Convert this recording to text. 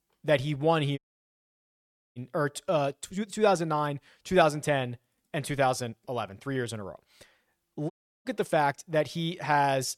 that he won here 2019, or uh, 2009, 2010, and 2011, three years in a row. Let's look at the fact that he has